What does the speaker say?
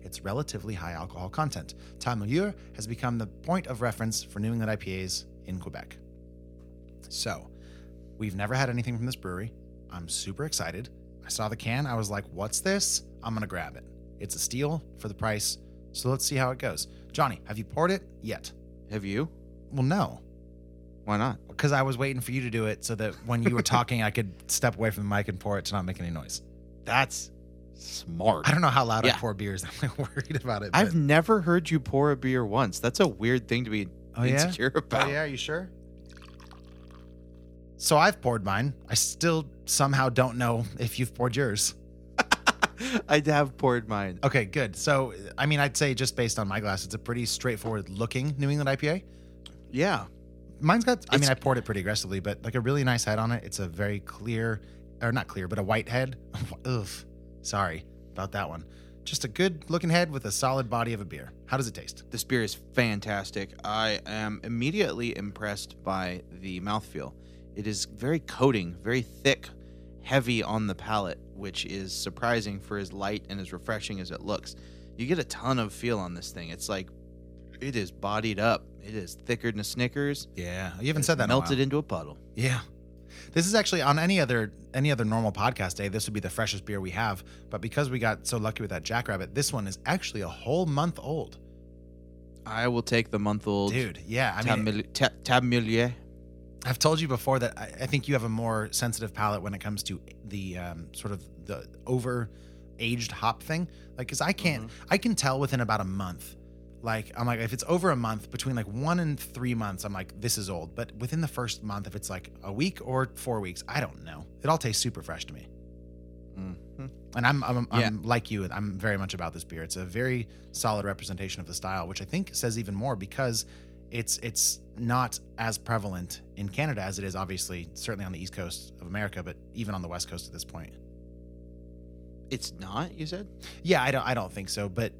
its relatively high alcohol content. Time year has become the point of reference for New England IPAs in Quebec. So, we've never had anything from this brewery. I'm super excited. I saw the can, I was like, what's this? I'm gonna grab it. It's a steal for the price. So let's see how it goes. Johnny, have you poured it yet? Have you? Well, no. Why not? Because I was waiting for you to do it so that when you were talking, I could step away from the mic and pour it to not make any noise. That's smart. I don't know how loud yeah. I pour beers. I'm like worried about it. I've never heard you pour a beer once. That's a weird thing to be oh, insecure yeah? about. Oh yeah, are you sure? So I've poured mine. I still somehow don't know if you've poured yours. I have poured mine. Okay, good. So, I mean, I'd say just based on my glass, it's a pretty straightforward looking New England IPA. Yeah. Mine's got, it's, I mean, I poured it pretty aggressively, but like a really nice head on it. It's a very clear, or not clear, but a white head. Ugh, sorry about that one. Just a good looking head with a solid body of a beer. How does it taste? This beer is fantastic. I am immediately impressed by the mouthfeel. It is very coating, very thick, heavy on the palate which is surprising for as light and as refreshing as it looks. You get a ton of feel on this thing. It's like it is bodied up. It is thicker than a Snickers. Yeah. You even said that in melted a while. into a puddle. Yeah. This is actually on any other any other normal podcast day this would be the freshest beer we have, but because we got so lucky with that Jackrabbit, this one is actually a whole month old. I will take the month old. Dude, yeah, I tab- mean I've told you before that I, I think you have a more sensitive palate when it comes to the um, sort of the over-aged hop thing. Like, because I can't, mm-hmm. I can tell within about a month. Like, I'm like if it's over a month between like one and three months, I'm like this is old. But within the first month, if it's like a week or four weeks, I don't know. It all tastes super fresh to me. Mm-hmm. And I'm am I'm, yeah. I'm like you. I'm very much about this beer. It's a very solid representation of the style, which I think says even more because. It's it's not as prevalent in Canada as it is obviously certainly on the east coast of America, but even on the west coast at this point. It's not. You said. Yeah, I don't. I don't think so. But